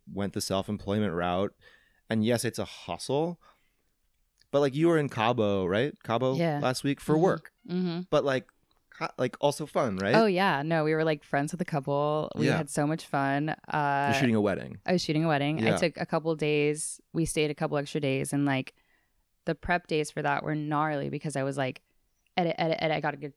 went the self employment route. And yes, it's a hustle. But like, you were in Cabo, right? Cabo yeah. last week for mm-hmm. work. Mm-hmm. But like, like also fun right oh yeah no we were like friends with a couple we yeah. had so much fun uh You're shooting a wedding i was shooting a wedding yeah. i took a couple of days we stayed a couple extra days and like the prep days for that were gnarly because i was like edit, edit. edit. i gotta get